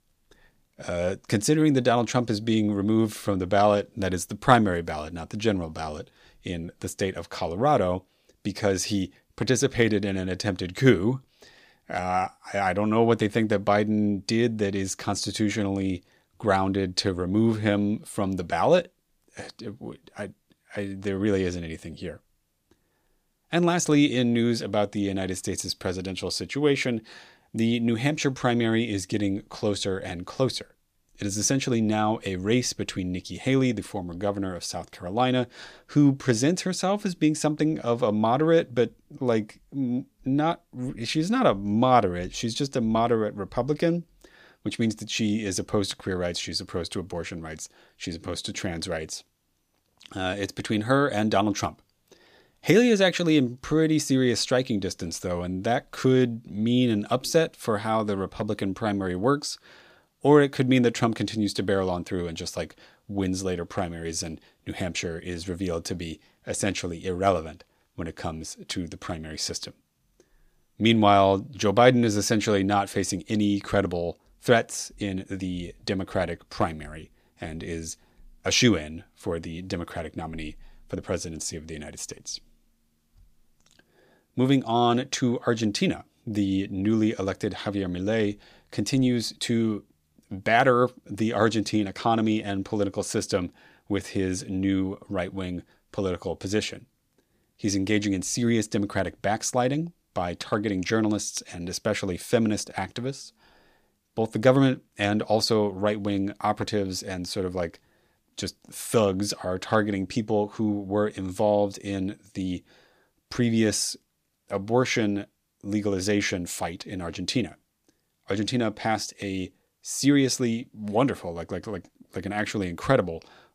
considering that Donald Trump is being removed from the ballot, that is the primary ballot, not the general ballot, in the state of Colorado because he participated in an attempted coup, uh, I, I don't know what they think that Biden did that is constitutionally grounded to remove him from the ballot. I, I, I, there really isn't anything here. And lastly, in news about the United States' presidential situation, the New Hampshire primary is getting closer and closer. It is essentially now a race between Nikki Haley, the former governor of South Carolina, who presents herself as being something of a moderate, but like not, she's not a moderate. She's just a moderate Republican, which means that she is opposed to queer rights. She's opposed to abortion rights. She's opposed to trans rights. Uh, it's between her and Donald Trump. Haley is actually in pretty serious striking distance, though, and that could mean an upset for how the Republican primary works, or it could mean that Trump continues to barrel on through and just like wins later primaries, and New Hampshire is revealed to be essentially irrelevant when it comes to the primary system. Meanwhile, Joe Biden is essentially not facing any credible threats in the Democratic primary and is a shoe in for the Democratic nominee for the presidency of the United States moving on to Argentina the newly elected Javier Millet continues to batter the Argentine economy and political system with his new right-wing political position he's engaging in serious democratic backsliding by targeting journalists and especially feminist activists both the government and also right-wing operatives and sort of like just thugs are targeting people who were involved in the previous, abortion legalization fight in argentina argentina passed a seriously wonderful like, like like like an actually incredible